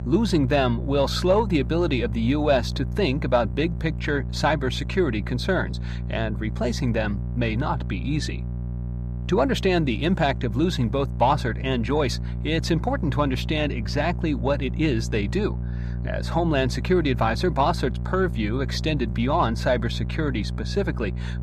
losing them will slow the ability of the U.S. to think about big picture cybersecurity concerns, and replacing them may not be easy. To understand the impact of losing both Bossert and Joyce, it's important to understand exactly what it is they do. As Homeland Security Advisor, Bossert's purview extended beyond cybersecurity specifically,